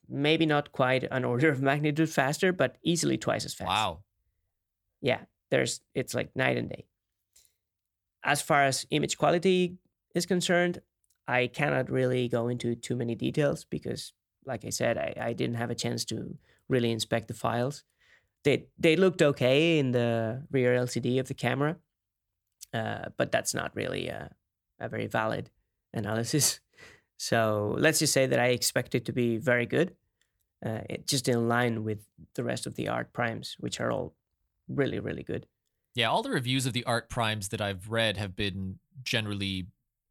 Maybe not quite an order of magnitude faster, but easily twice as fast. Wow! Yeah, there's it's like night and day. As far as image quality is concerned, I cannot really go into too many details because, like I said, I, I didn't have a chance to really inspect the files. They they looked okay in the rear LCD of the camera, uh, but that's not really a, a very valid analysis. So let's just say that I expect it to be very good, uh, it just in line with the rest of the Art Primes, which are all really, really good. Yeah, all the reviews of the Art Primes that I've read have been generally